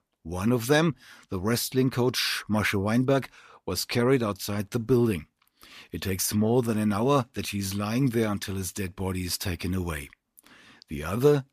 One of them, the wrestling coach Moshe Weinberg, was carried outside the building. It takes more than an hour that he is lying there until his dead body is taken away. The other